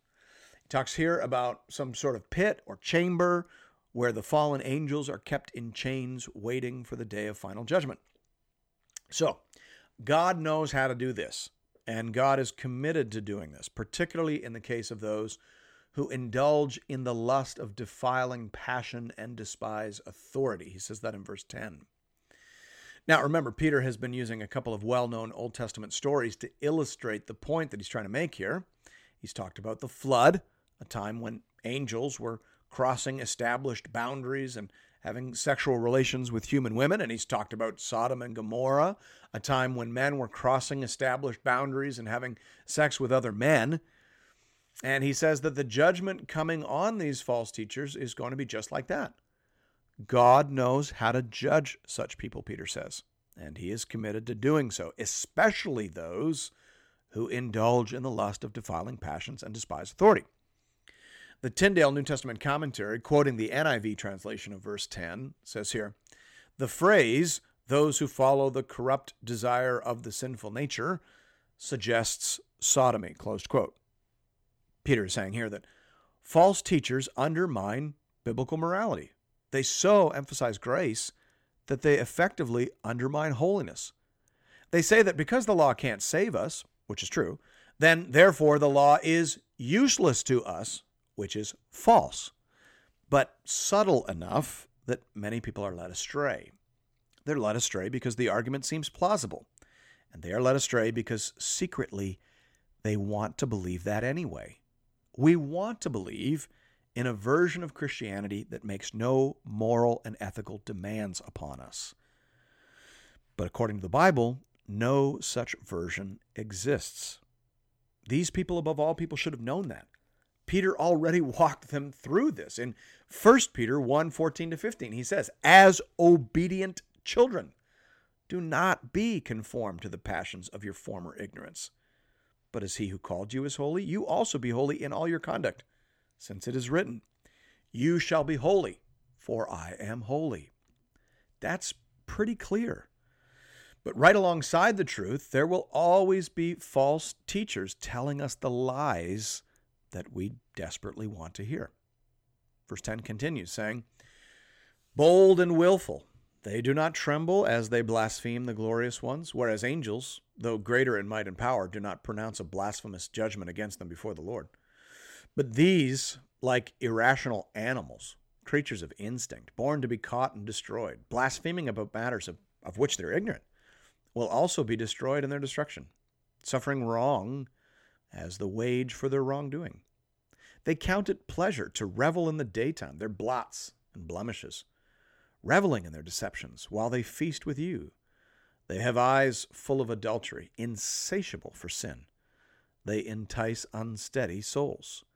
He talks here about some sort of pit or chamber. Where the fallen angels are kept in chains waiting for the day of final judgment. So, God knows how to do this, and God is committed to doing this, particularly in the case of those who indulge in the lust of defiling passion and despise authority. He says that in verse 10. Now, remember, Peter has been using a couple of well known Old Testament stories to illustrate the point that he's trying to make here. He's talked about the flood, a time when angels were. Crossing established boundaries and having sexual relations with human women. And he's talked about Sodom and Gomorrah, a time when men were crossing established boundaries and having sex with other men. And he says that the judgment coming on these false teachers is going to be just like that. God knows how to judge such people, Peter says. And he is committed to doing so, especially those who indulge in the lust of defiling passions and despise authority the tyndale new testament commentary quoting the niv translation of verse ten says here the phrase those who follow the corrupt desire of the sinful nature suggests sodomy close quote. peter is saying here that false teachers undermine biblical morality they so emphasize grace that they effectively undermine holiness they say that because the law can't save us which is true then therefore the law is useless to us. Which is false, but subtle enough that many people are led astray. They're led astray because the argument seems plausible, and they are led astray because secretly they want to believe that anyway. We want to believe in a version of Christianity that makes no moral and ethical demands upon us. But according to the Bible, no such version exists. These people, above all people, should have known that peter already walked them through this in 1 peter 1 to 15 he says as obedient children do not be conformed to the passions of your former ignorance but as he who called you is holy you also be holy in all your conduct since it is written you shall be holy for i am holy. that's pretty clear but right alongside the truth there will always be false teachers telling us the lies. That we desperately want to hear. Verse 10 continues, saying, Bold and willful, they do not tremble as they blaspheme the glorious ones, whereas angels, though greater in might and power, do not pronounce a blasphemous judgment against them before the Lord. But these, like irrational animals, creatures of instinct, born to be caught and destroyed, blaspheming about matters of, of which they're ignorant, will also be destroyed in their destruction, suffering wrong. As the wage for their wrongdoing, they count it pleasure to revel in the daytime, their blots and blemishes, reveling in their deceptions while they feast with you. They have eyes full of adultery, insatiable for sin. They entice unsteady souls.